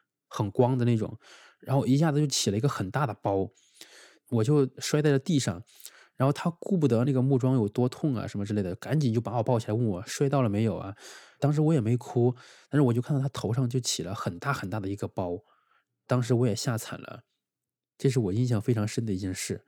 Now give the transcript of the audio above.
，很光的那种，然后一下子就起了一个很大的包，我就摔在了地上。然后他顾不得那个木桩有多痛啊什么之类的，赶紧就把我抱起来，问我摔到了没有啊？当时我也没哭，但是我就看到他头上就起了很大很大的一个包，当时我也吓惨了。这是我印象非常深的一件事